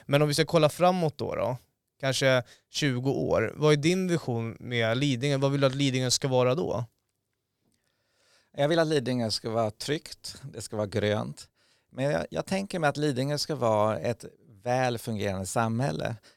Men om vi ska kolla framåt då, då. Kanske 20 år. Vad är din vision med Lidingö? Vad vill du att Lidingö ska vara då? Jag vill att Lidingö ska vara tryggt, det ska vara grönt. Men jag, jag tänker mig att Lidingö ska vara ett välfungerande samhälle.